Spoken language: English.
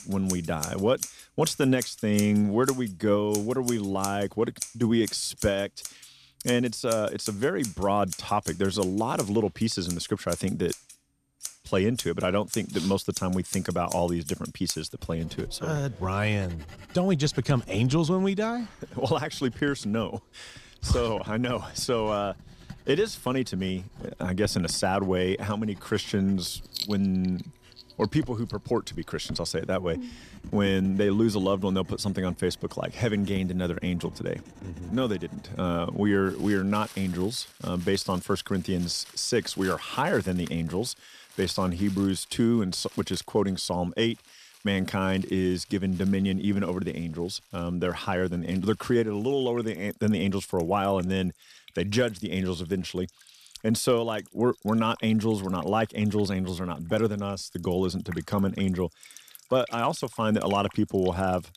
when we die? What what's the next thing? Where do we go? What do we like? What do we expect? And it's uh it's a very broad topic. There's a lot of little pieces in the scripture I think that play into it, but I don't think that most of the time we think about all these different pieces that play into it. So uh, Ryan, don't we just become angels when we die? well, actually, Pierce, no. So I know. So uh it is funny to me, I guess in a sad way, how many Christians when or people who purport to be Christians, I'll say it that way, when they lose a loved one they'll put something on Facebook like heaven gained another angel today. Mm-hmm. No they didn't. Uh, we are we are not angels. Uh, based on 1 Corinthians 6, we are higher than the angels based on Hebrews 2 and which is quoting Psalm 8. Mankind is given dominion even over the angels. Um, they're higher than the angels they're created a little lower than, than the angels for a while, and then they judge the angels eventually. And so like we're we're not angels, we're not like angels. angels are not better than us. The goal isn't to become an angel. But I also find that a lot of people will have